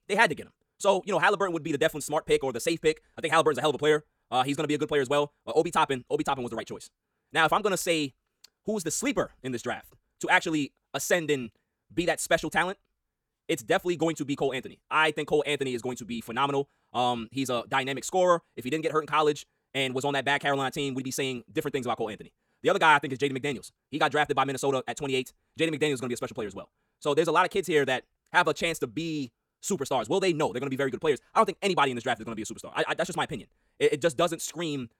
they had to get him. So you know Halliburton would be the definitely smart pick or the safe pick. I think Halliburton's a hell of a player. Uh, he's gonna be a good player as well. Uh, Obi Toppin, Obi Toppin was the right choice. Now, if I'm gonna say who's the sleeper in this draft to actually ascend and be that special talent, it's definitely going to be Cole Anthony. I think Cole Anthony is going to be phenomenal. Um, he's a dynamic scorer. If he didn't get hurt in college and was on that bad Carolina team, we'd be saying different things about Cole Anthony. The other guy I think is Jaden McDaniels. He got drafted by Minnesota at twenty eight. Jaden McDaniels is gonna be a special player as well. So there's a lot of kids here that have a chance to be superstars. Will they know they're gonna be very good players? I don't think anybody in this draft is gonna be a superstar. I, I that's just my opinion. It just doesn't scream